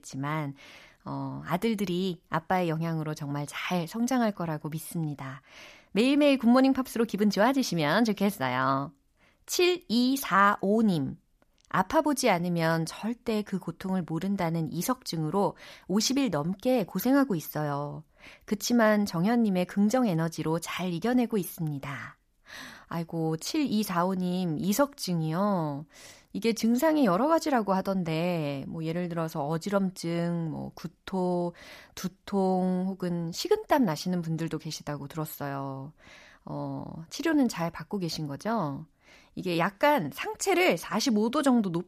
어, 아들들이 아빠의 영향으로 정말 잘 성장할 거라고 믿습니다. 매일매일 굿모닝 팝스로 기분 좋아지시면 좋겠어요. 7245님. 아파 보지 않으면 절대 그 고통을 모른다는 이석증으로 50일 넘게 고생하고 있어요. 그치만 정연님의 긍정 에너지로 잘 이겨내고 있습니다. 아이고, 7245님, 이석증이요. 이게 증상이 여러 가지라고 하던데, 뭐, 예를 들어서 어지럼증, 뭐, 구토, 두통, 혹은 식은땀 나시는 분들도 계시다고 들었어요. 어, 치료는 잘 받고 계신 거죠? 이게 약간 상체를 45도 정도